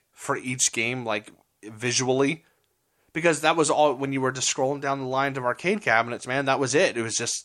for each game like visually because that was all when you were just scrolling down the lines of arcade cabinets, man, that was it. It was